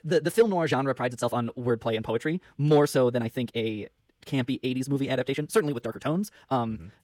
the the film noir genre prides itself on wordplay and poetry more so than I think a campy 80s movie adaptation certainly with darker tones um mm-hmm.